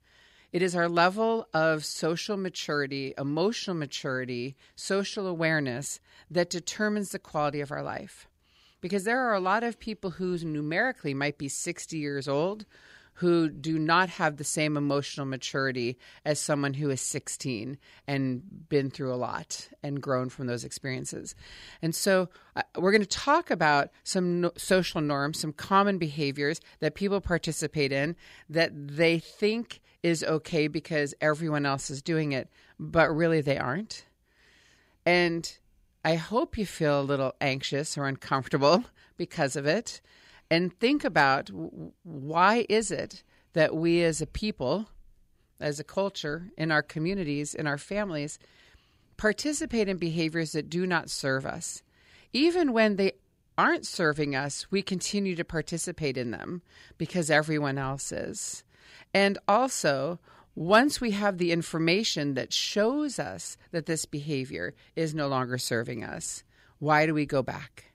it is our level of social maturity, emotional maturity, social awareness that determines the quality of our life. Because there are a lot of people who numerically might be 60 years old. Who do not have the same emotional maturity as someone who is 16 and been through a lot and grown from those experiences. And so, uh, we're gonna talk about some no- social norms, some common behaviors that people participate in that they think is okay because everyone else is doing it, but really they aren't. And I hope you feel a little anxious or uncomfortable because of it and think about why is it that we as a people as a culture in our communities in our families participate in behaviors that do not serve us even when they aren't serving us we continue to participate in them because everyone else is and also once we have the information that shows us that this behavior is no longer serving us why do we go back